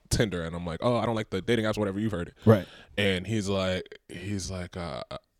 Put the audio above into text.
Tinder, and I'm like, "Oh, I don't like the dating apps or whatever." You've heard it, right? And he's like, he's like,